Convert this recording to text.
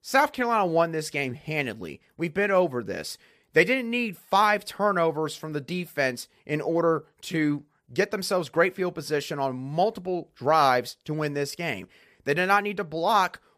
South Carolina won this game handedly. We've been over this. They didn't need five turnovers from the defense in order to get themselves great field position on multiple drives to win this game. They did not need to block